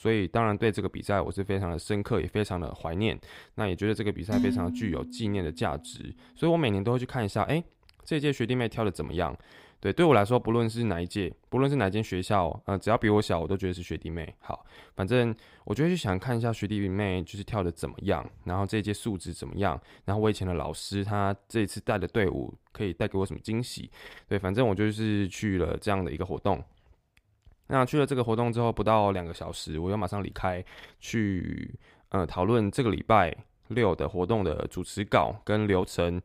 以当然对这个比赛我是非常的深刻，也非常的怀念，那也觉得这个比赛非常具有纪念的价值，所以我每年都会去看一下，哎、欸，这届学弟妹跳的怎么样。对，对我来说，不论是哪一届，不论是哪间学校，呃，只要比我小，我都觉得是学弟妹。好，反正我就会去想看一下学弟妹就是跳的怎么样，然后这一届素质怎么样，然后我以前的老师他这一次带的队伍可以带给我什么惊喜？对，反正我就是去了这样的一个活动。那去了这个活动之后，不到两个小时，我又马上离开去呃讨论这个礼拜六的活动的主持稿跟流程